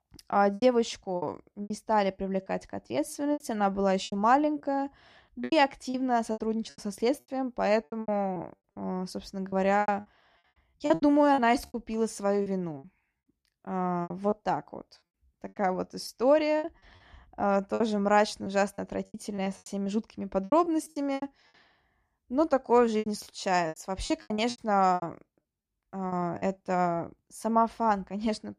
Девочку не стали привлекать к ответственности, она была еще маленькая, да и активно сотрудничала со следствием, поэтому, собственно говоря, я думаю, она искупила свою вину. Вот так вот. Такая вот история тоже мрачно, ужасно, отвратительное, со всеми жуткими подробностями. Но такое в жизни случается. Вообще, конечно, это сама фан, конечно,